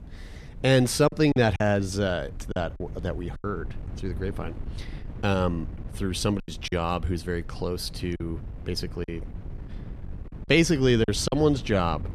and something that has uh, that that we heard through the grapevine. Um, through somebody's job, who's very close to basically, basically, there's someone's job